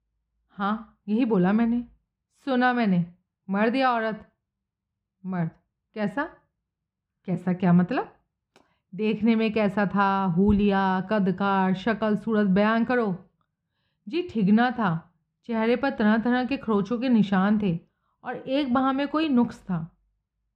हाँ यही बोला मैंने सुना मैंने मर दिया औरत मर्द कैसा कैसा क्या मतलब देखने में कैसा था होलिया कदकार शक्ल सूरत बयान करो जी ठिगना था चेहरे पर तरह तरह के खरोचों के निशान थे और एक बहा में कोई नुक्स था